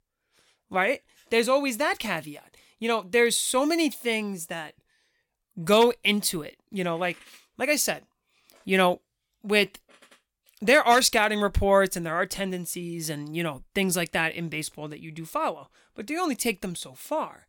right? There's always that caveat. You know, there's so many things that go into it. You know, like like I said, you know, with there are scouting reports and there are tendencies and you know things like that in baseball that you do follow but they only take them so far